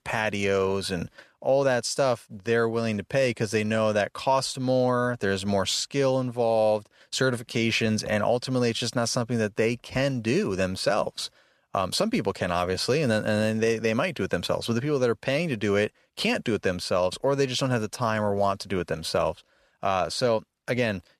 patios and all that stuff, they're willing to pay because they know that costs more. There's more skill involved, certifications, and ultimately it's just not something that they can do themselves. Um, some people can, obviously, and then, and then they, they might do it themselves. But the people that are paying to do it can't do it themselves or they just don't have the time or want to do it themselves. Uh, so, again,